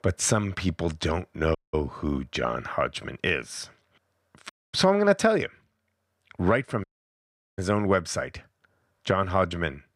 but some people don't know who John Hodgman is. So I'm going to tell you right from his own website. John Hodgman